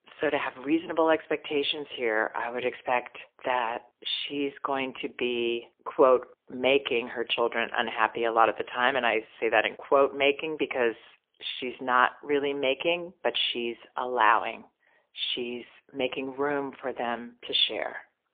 So, to have reasonable expectations here, I would expect that she's going to be, quote, Making her children unhappy a lot of the time. And I say that in quote making because she's not really making, but she's allowing. She's making room for them to share,